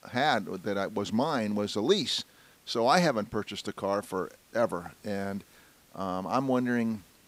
had that was mine was a lease. So I haven't purchased a car forever. And um, I'm wondering